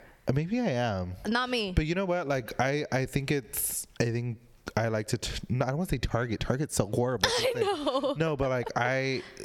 maybe i am not me but you know what like i i think it's i think i like to t- i don't want to say target target's so horrible I know. Like, no but like i